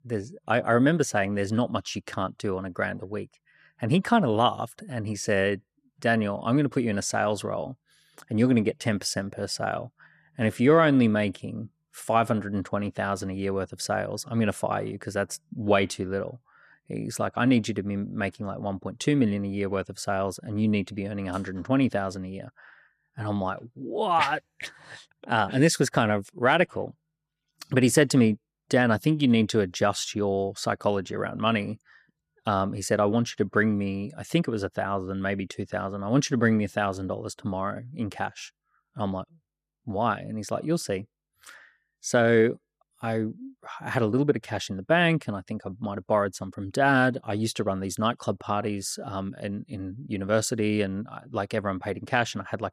there's, I, I remember saying, there's not much you can't do on a grand a week. And he kind of laughed and he said, Daniel, I'm going to put you in a sales role. And you're going to get 10% per sale. And if you're only making 520,000 a year worth of sales, I'm going to fire you because that's way too little. He's like, I need you to be making like 1.2 million a year worth of sales and you need to be earning 120,000 a year. And I'm like, what? Uh, And this was kind of radical. But he said to me, Dan, I think you need to adjust your psychology around money. Um, he said, I want you to bring me, I think it was a thousand, maybe two thousand. I want you to bring me a thousand dollars tomorrow in cash. And I'm like, why? And he's like, you'll see. So I, I had a little bit of cash in the bank and I think I might have borrowed some from dad. I used to run these nightclub parties um, in, in university and I, like everyone paid in cash and I had